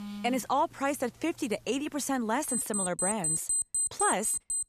And is all priced at 50 to 80% less than similar brands. Plus,